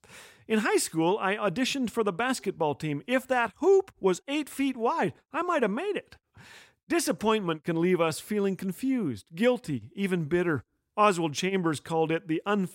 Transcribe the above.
In high school, I auditioned for the basketball team. If that hoop was eight feet wide, I might have made it. Disappointment can leave us feeling confused, guilty, even bitter. Oswald Chambers called it the